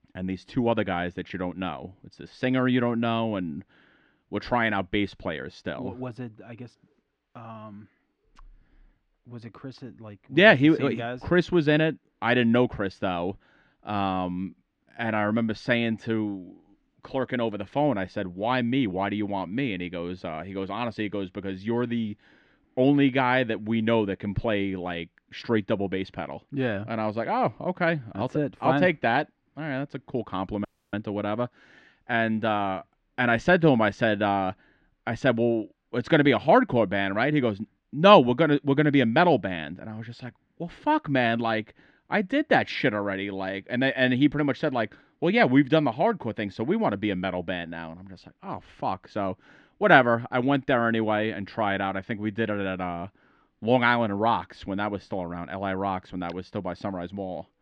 and these two other guys that you don't know. It's the singer you don't know, and we're trying out bass players still." Was it? I guess um, was it Chris? That, like was yeah, it he, was he Chris was in it. I didn't know Chris though, um, and I remember saying to Clerkin over the phone, "I said, why me? Why do you want me?" And he goes, uh, "He goes honestly, he goes because you're the." only guy that we know that can play like straight double bass pedal yeah and i was like oh okay that's I'll t- it Fine. i'll take that all right that's a cool compliment or whatever and uh and i said to him i said uh i said well it's gonna be a hardcore band right he goes no we're gonna we're gonna be a metal band and i was just like well fuck man like i did that shit already like and they, and he pretty much said like well yeah we've done the hardcore thing so we want to be a metal band now and i'm just like oh fuck so Whatever. I went there anyway and tried it out. I think we did it at uh, Long Island Rocks when that was still around. L.I. Rocks when that was still by Sunrise Mall.